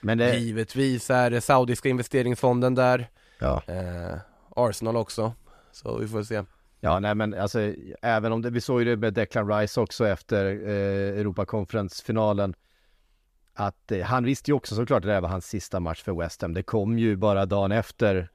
Men det... Givetvis är det saudiska investeringsfonden där. Ja. Eh, Arsenal också. Så vi får se. Ja, nej men alltså, även om det, vi såg ju det med Declan Rice också efter eh, Europakonferensfinalen. Att eh, han visste ju också såklart, det här var hans sista match för West Ham. Det kom ju bara dagen efter